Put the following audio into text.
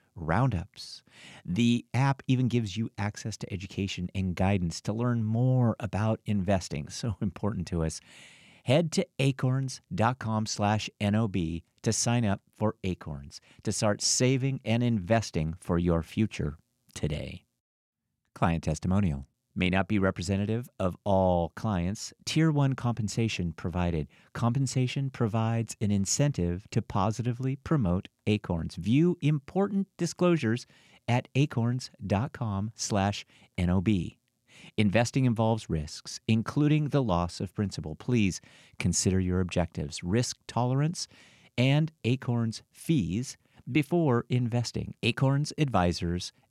roundups the app even gives you access to education and guidance to learn more about investing so important to us head to acorns.com/nob to sign up for acorns to start saving and investing for your future today client testimonial may not be representative of all clients tier one compensation provided compensation provides an incentive to positively promote acorns view important disclosures at acorns.com slash nob investing involves risks including the loss of principal please consider your objectives risk tolerance and acorns fees before investing acorns advisors